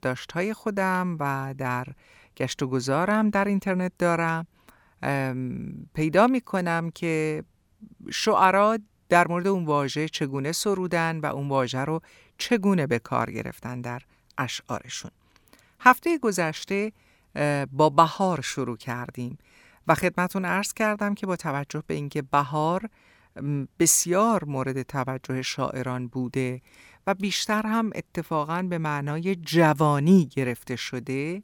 های خودم و در گشت و گذارم در اینترنت دارم پیدا می کنم که شعرا در مورد اون واژه چگونه سرودن و اون واژه رو چگونه به کار گرفتن در اشعارشون هفته گذشته با بهار شروع کردیم و خدمتون عرض کردم که با توجه به اینکه بهار بسیار مورد توجه شاعران بوده و بیشتر هم اتفاقا به معنای جوانی گرفته شده